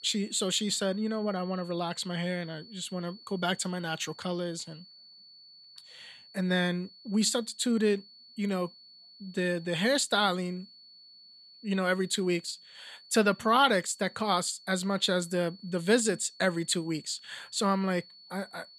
she so she said you know what i want to relax my hair and i just want to go back to my natural colors and and then we substituted you know the the hairstyling you know every two weeks to the products that cost as much as the the visits every two weeks so i'm like I,